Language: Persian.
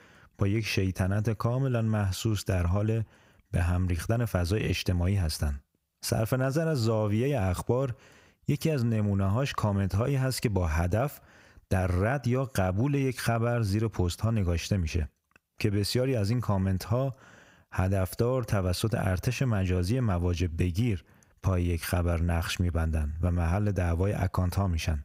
با یک شیطنت کاملا محسوس در حال به هم ریختن فضای اجتماعی هستند. صرف نظر از زاویه اخبار یکی از نمونه هاش کامنت هایی هست که با هدف در رد یا قبول یک خبر زیر پست ها نگاشته میشه که بسیاری از این کامنت ها هدفدار توسط ارتش مجازی مواجب بگیر پای یک خبر نقش بندن و محل دعوای اکانت ها میشن